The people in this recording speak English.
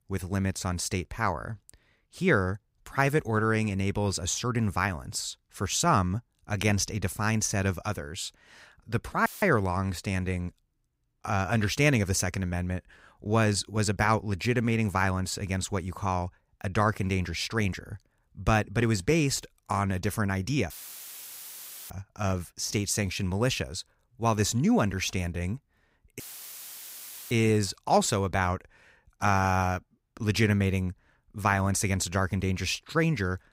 with limits on state power. Here, private ordering enables a certain violence for some against a defined set of others. The prior longstanding uh, understanding of the Second Amendment. Was, was about legitimating violence against what you call a dark and dangerous stranger, but, but it was based on a different idea of state sanctioned militias. While this new understanding is also about uh, legitimating violence against a dark and dangerous stranger,